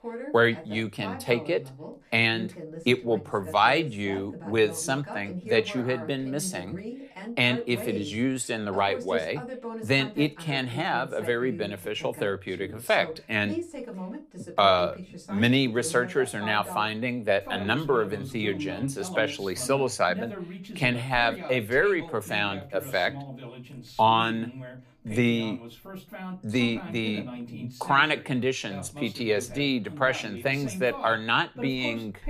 where you can take it and it will provide you with something that you had been missing. And if it is used in the right way, then it can have a very beneficial therapeutic effect. And uh, many researchers are now finding that a number of entheogens, especially psilocybin, can have a very profound effect on the, the, the chronic conditions, PTSD, depression, things that are not being